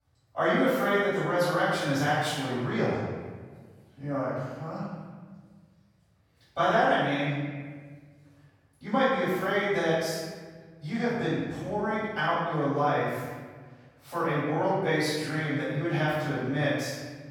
Are you afraid that the resurrection is actually real? You're like, huh? By that I mean, you might be afraid that you have been pouring out your life for a world based dream that you would have to admit